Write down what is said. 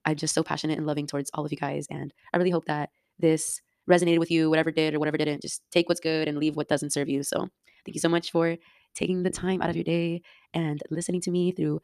I'm just so passionate and loving towards all of you guys. And I really hope that this resonated with you, whatever did or whatever didn't. Just take what's good and leave what doesn't serve you. So thank you so much for taking the time out of your day and listening to me through